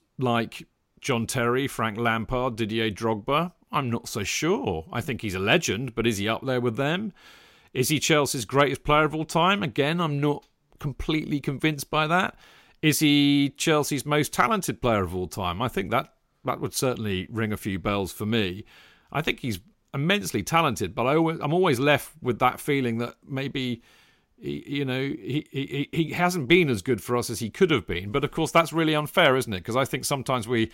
like John Terry, Frank Lampard, Didier Drogba? I'm not so sure. I think he's a legend, but is he up there with them? Is he Chelsea's greatest player of all time? Again, I'm not completely convinced by that. Is he Chelsea's most talented player of all time? I think that, that would certainly ring a few bells for me. I think he's immensely talented, but I always, I'm always left with that feeling that maybe, he, you know, he, he he hasn't been as good for us as he could have been. But of course, that's really unfair, isn't it? Because I think sometimes we